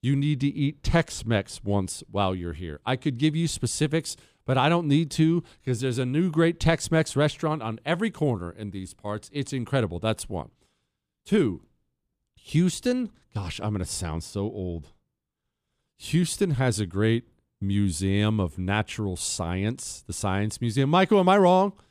you need to eat Tex Mex once while you're here. I could give you specifics, but I don't need to because there's a new great Tex Mex restaurant on every corner in these parts. It's incredible. That's one. Two, Houston, gosh, I'm going to sound so old. Houston has a great museum of natural science, the Science Museum. Michael, am I wrong?